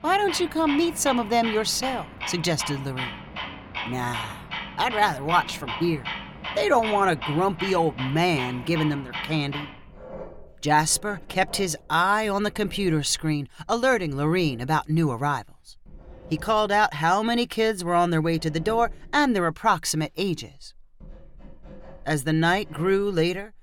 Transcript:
Why don't you come meet some of them yourself? suggested Lorene. Nah, I'd rather watch from here. They don't want a grumpy old man giving them their candy. Jasper kept his eye on the computer screen, alerting Lorene about new arrivals. He called out how many kids were on their way to the door and their approximate ages. As the night grew later,